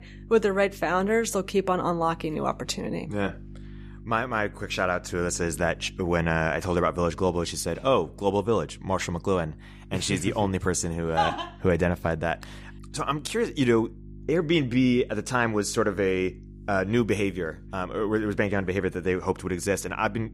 with the right founders, they'll keep on unlocking new opportunity. Yeah. My, my quick shout out to this is that she, when uh, I told her about village global, she said, Oh, global village, Marshall McLuhan. And she's the only person who, uh, who identified that. So I'm curious, you know, Airbnb at the time was sort of a, a new behavior. Um, or it was banking on behavior that they hoped would exist. And I've been,